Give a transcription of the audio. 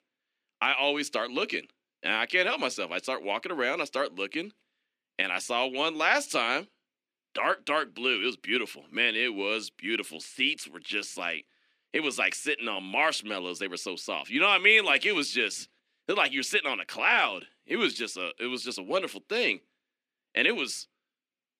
I always start looking and I can't help myself. I start walking around, I start looking, and I saw one last time, dark, dark blue. It was beautiful. Man, it was beautiful. Seats were just like, it was like sitting on marshmallows. They were so soft. You know what I mean? Like it was just. They're like you're sitting on a cloud. It was just a it was just a wonderful thing. And it was